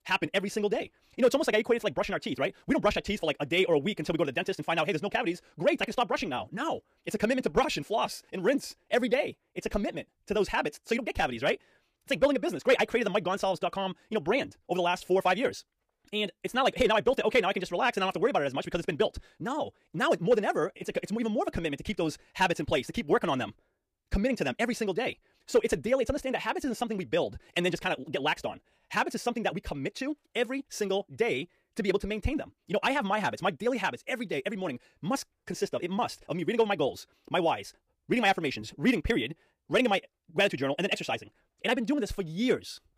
happen every single day. You know, it's almost like I equate it to like brushing our teeth, right? We don't brush our teeth for like a day or a week until we go to the dentist and find out, hey, there's no cavities. Great, I can stop brushing now. Now, it's a commitment to brush and floss and rinse every day. It's a commitment to those habits so you don't get cavities, right? It's like building a business. Great, I created the MikeGonsalves.com, you know, brand. Over the last four or five years, and it's not like, hey, now I built it. Okay, now I can just relax and I don't have to worry about it as much because it's been built. No, now it, more than ever, it's a, it's more, even more of a commitment to keep those habits in place, to keep working on them, committing to them every single day. So it's a daily. It's understanding that habits isn't something we build and then just kind of get laxed on. Habits is something that we commit to every single day. To be able to maintain them. You know, I have my habits, my daily habits every day, every morning must consist of, it must, of me reading over my goals, my whys, reading my affirmations, reading, period, writing in my gratitude journal, and then exercising. And I've been doing this for years.